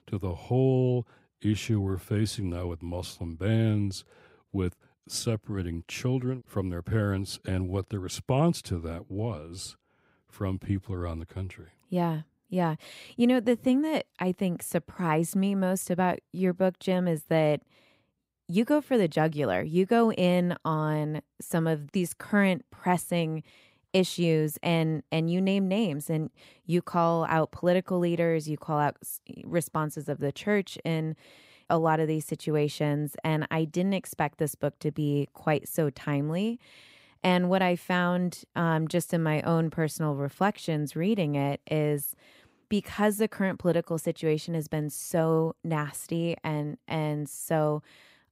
to the whole issue we're facing now with Muslim bans, with separating children from their parents and what the response to that was from people around the country yeah yeah you know the thing that i think surprised me most about your book jim is that you go for the jugular you go in on some of these current pressing issues and and you name names and you call out political leaders you call out responses of the church and a lot of these situations, and I didn't expect this book to be quite so timely. And what I found, um, just in my own personal reflections reading it, is because the current political situation has been so nasty and and so